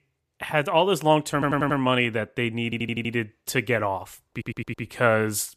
had all this long-term money that they needed to get off because